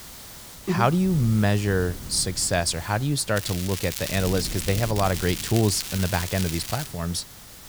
How do you measure success or how do you start to look at the analysts because they have a lot of great tools in the back end of these platforms